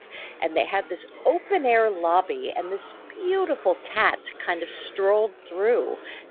and they had this open air lobby, and this beautiful cat kind of strolled through